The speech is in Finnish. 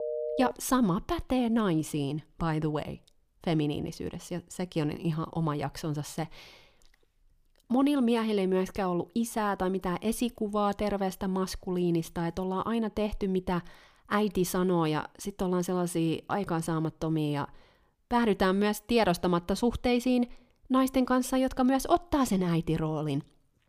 Ja sama pätee naisiin, by the way, feminiinisyydessä, ja sekin on ihan oma jaksonsa se. Monilla miehillä ei myöskään ollut isää tai mitään esikuvaa terveestä maskuliinista, että ollaan aina tehty mitä äiti sanoo, ja sitten ollaan sellaisia aikaansaamattomia, ja päädytään myös tiedostamatta suhteisiin naisten kanssa, jotka myös ottaa sen äitiroolin.